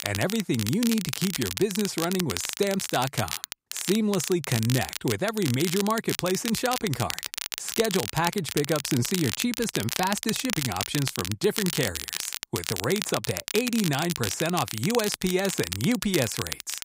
and everything you need to keep your business running with Stamps.com seamlessly connect with every major marketplace and shopping cart. Schedule package pickups and see your cheapest and fastest shipping options from different carriers with rates up to 89% off USPS and UPS rates.